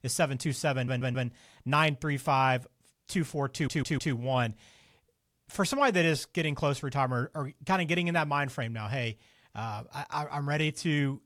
935 2421. For somebody that is getting close to retirement or kind of getting in that mind frame now, hey, uh, I, I'm ready to,